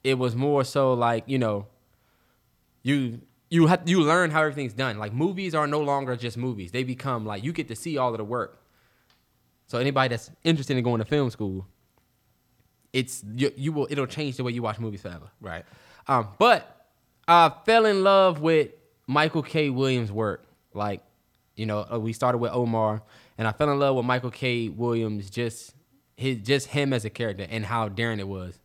it was more so like you know, you you have, you learn how everything's done. Like movies are no longer just movies; they become like you get to see all of the work. So anybody that's interested in going to film school, it's you, you will it'll change the way you watch movies forever. Right? right. Um. But I fell in love with Michael K. Williams' work, like you know we started with Omar and I fell in love with Michael K Williams just his just him as a character and how daring it was